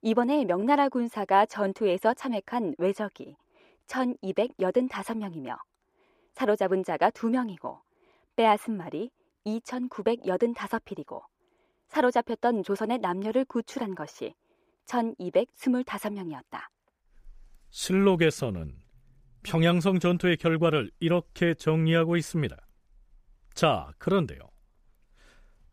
이번에 명나라 군사가 전투에서 참획한 외적이 1 2든8 5명이며 사로잡은 자가 2명이고 빼앗은 말이 2 9든8 5필이고 사로잡혔던 조선의 남녀를 구출한 것이 1225명이었다. 실록에서는 평양성 전투의 결과를 이렇게 정리하고 있습니다. 자, 그런데요.